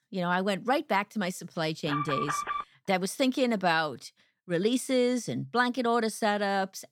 You know, I went right back to my supply chain days. I was thinking about releases and blanket order setups.